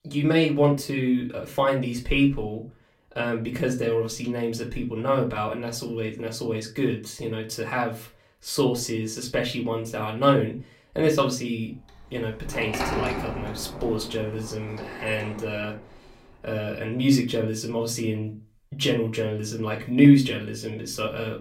you may want to find these people, um, because they are obviously names that people know about. And that's always, and that's always good, you know, to have sources, especially ones that are known. And this obviously, you know, pertains to like, I don't know, sports journalism and, uh, uh and music journalism, obviously in general journalism, like news journalism is, uh, uh,